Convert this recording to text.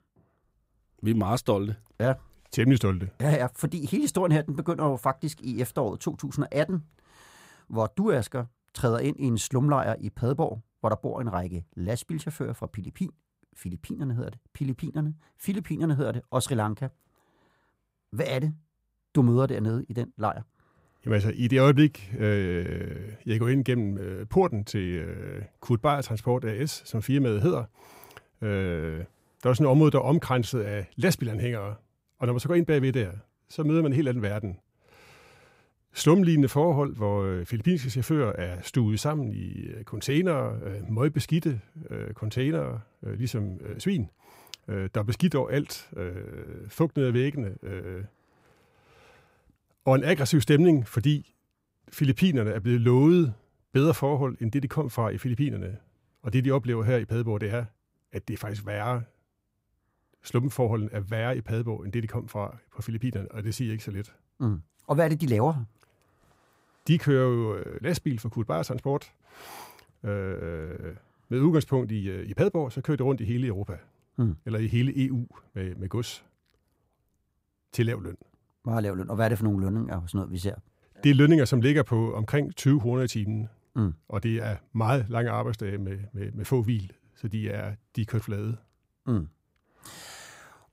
Vi er meget stolte. Ja. Temmelig stolte. Ja, ja. Fordi hele historien her, den begynder jo faktisk i efteråret 2018, hvor du, Asger, træder ind i en slumlejr i Padborg, hvor der bor en række lastbilchauffører fra Filippin. Filippinerne hedder det. Filippinerne. Filippinerne hedder det. Og Sri Lanka. Hvad er det, du møder dernede i den lejr? Jamen, altså, i det øjeblik, øh, jeg går ind gennem øh, porten til Kurt øh, Transport AS, som firmaet hedder, øh, der er sådan en område, der omkranset af lastbilanhængere. Og når man så går ind bagved der, så møder man en helt anden verden. slumlignende forhold, hvor øh, filippinske chauffører er stuet sammen i møj møgbeskidte containerer, ligesom øh, svin, øh, der beskidt over alt, øh, af væggene, øh, og en aggressiv stemning, fordi filipinerne er blevet lovet bedre forhold, end det, de kom fra i filipinerne. Og det, de oplever her i Padborg, det er, at det er faktisk værre. Slumpenforholdene er værre i Padborg, end det, de kom fra på filipinerne. Og det siger jeg ikke så lidt. Mm. Og hvad er det, de laver? De kører jo lastbil for Kurt med udgangspunkt i, i Padborg, så kører de rundt i hele Europa. Mm. Eller i hele EU med, med gods til lav løn. Meget lav løn. Og hvad er det for nogle lønninger og sådan noget, vi ser? Det er lønninger, som ligger på omkring 2000 timer. Mm. Og det er meget lange arbejdsdage med, med, med få hvil, så de er de er kørt flade. Mm.